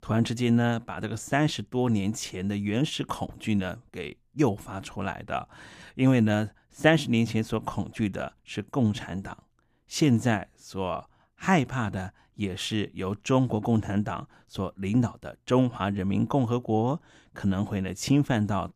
突然之间呢，把这个三十多年前的原始恐惧呢给诱发出来的。因为呢，三十年前所恐惧的是共产党，现在所。害怕的也是由中国共产党所领导的中华人民共和国可能会呢侵犯到